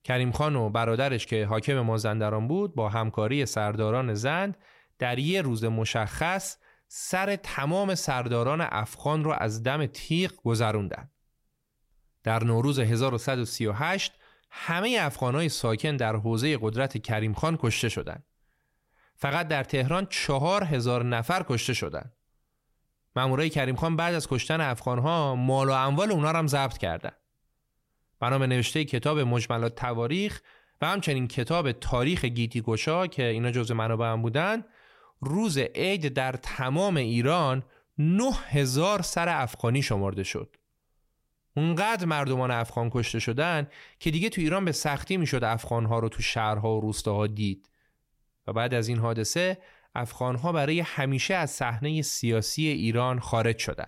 کریم خان و برادرش که حاکم مازندران بود با همکاری سرداران زند در یه روز مشخص سر تمام سرداران افغان را از دم تیغ گذروندن در نوروز 1138 همه افغانهای ساکن در حوزه قدرت کریم خان کشته شدند. فقط در تهران چهار هزار نفر کشته شدند. مامورای کریم خان بعد از کشتن افغان ها مال و اموال اونا را هم ضبط کردند. بنا به نوشته کتاب مجملات تواریخ و همچنین کتاب تاریخ گیتی گشا که اینا جزء هم بودن روز عید در تمام ایران 9000 سر افغانی شمارده شد. اونقدر مردمان افغان کشته شدن که دیگه تو ایران به سختی میشد افغان ها رو تو شهرها و روستاها دید. و بعد از این حادثه افغان ها برای همیشه از صحنه سیاسی ایران خارج